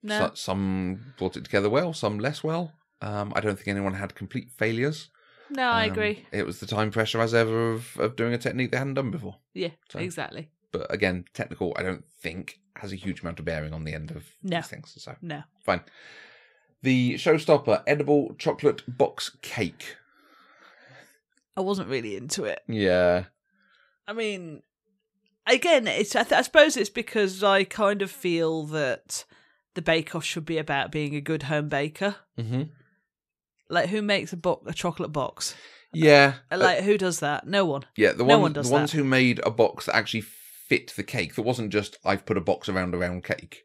No. So, some brought it together well, some less well. Um, I don't think anyone had complete failures. No, um, I agree. It was the time pressure as ever of of doing a technique they hadn't done before. Yeah, so, exactly. But again, technical, I don't think, has a huge amount of bearing on the end of no. these things. So no, fine. The showstopper, edible chocolate box cake. I wasn't really into it. yeah, I mean again it's I, th- I suppose it's because i kind of feel that the bake off should be about being a good home baker mm-hmm. like who makes a box a chocolate box yeah uh, like uh, who does that no one yeah the no one, one does the that. ones who made a box that actually fit the cake that wasn't just i've put a box around round cake